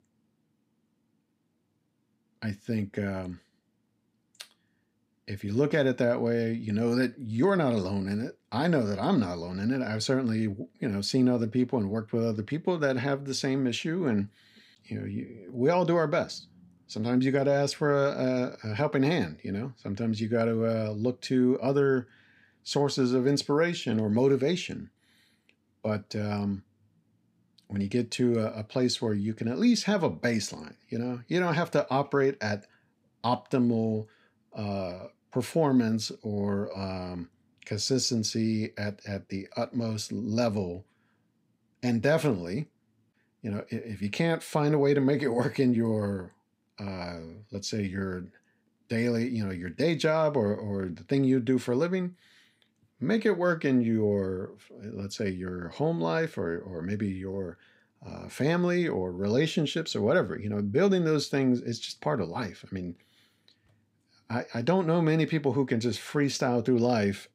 I think, um, if you look at it that way, you know that you're not alone in it. I know that I'm not alone in it. I've certainly, you know, seen other people and worked with other people that have the same issue. And you know, you, we all do our best. Sometimes you got to ask for a, a helping hand. You know, sometimes you got to uh, look to other sources of inspiration or motivation. But um, when you get to a, a place where you can at least have a baseline, you know, you don't have to operate at optimal uh, performance or, um, consistency at, at the utmost level. And definitely, you know, if you can't find a way to make it work in your, uh, let's say your daily, you know, your day job or, or the thing you do for a living, make it work in your, let's say your home life or, or maybe your, uh, family or relationships or whatever, you know, building those things is just part of life. I mean, I, I don't know many people who can just freestyle through life